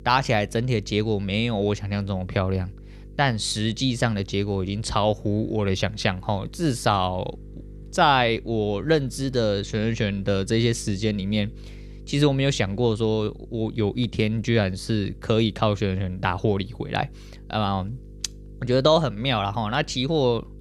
打起来整体的结果没有我想象中漂亮。但实际上的结果已经超乎我的想象哈，至少在我认知的选选的这些时间里面，其实我没有想过说我有一天居然是可以靠选选选拿获利回来啊、嗯，我觉得都很妙了哈。那期货